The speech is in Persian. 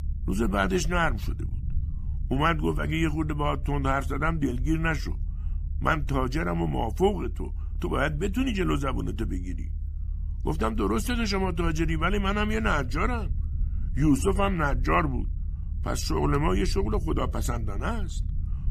روز بعدش نرم شده بود اومد گفت اگه یه خورده با تند حرف زدم دلگیر نشو من تاجرم و مافوق تو تو باید بتونی جلو زبونتو بگیری گفتم درسته شما تاجری ولی منم یه نجارم یوسف هم نجار بود پس شغل ما یه شغل خدا است.